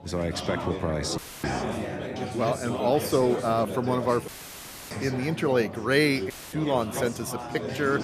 So I expect we'll probably see few more. Well, and also uh, from one of our friends in the Interlake, Ray Toulon sent us a picture.